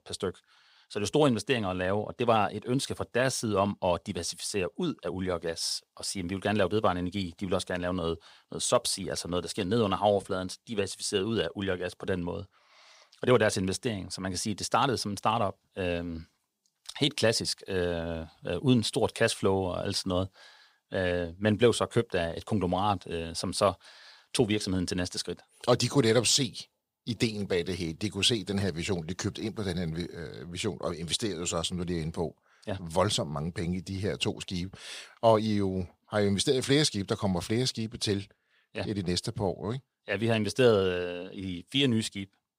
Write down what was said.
per styk. Så det var store investeringer at lave, og det var et ønske fra deres side om at diversificere ud af olie og gas, og sige, at vi vil gerne lave vedvarende energi, de vil også gerne lave noget, noget SOPSI, altså noget, der sker ned under havoverfladen, så ud af olie og gas på den måde. Og det var deres investering, så man kan sige, at det startede som en startup, øh, helt klassisk, øh, øh, uden stort cashflow og alt sådan noget, øh, men blev så købt af et konglomerat, øh, som så tog virksomheden til næste skridt. Og de kunne netop se... Ideen bag det hele, det kunne se den her vision, de købte ind på den her vision, og investerede jo så som du lige ind på, ja. voldsomt mange penge i de her to skibe. Og I jo har jo investeret i flere skibe, der kommer flere skibe til ja. i de næste par år, ikke? Ja, vi har investeret i fire nye skibe